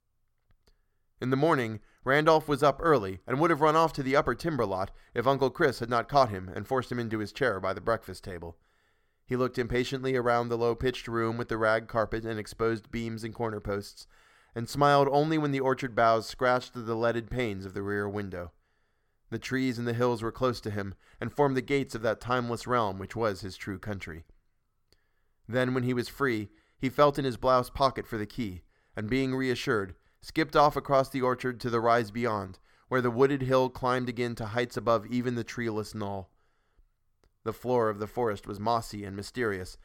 in the morning. Randolph was up early and would have run off to the upper timber lot if Uncle Chris had not caught him and forced him into his chair by the breakfast table. He looked impatiently around the low-pitched room with the rag carpet and exposed beams and corner posts, and smiled only when the orchard boughs scratched the leaded panes of the rear window. The trees and the hills were close to him and formed the gates of that timeless realm which was his true country. Then, when he was free, he felt in his blouse pocket for the key, and being reassured, skipped off across the orchard to the rise beyond, where the wooded hill climbed again to heights above even the treeless knoll the floor of the forest was mossy and mysterious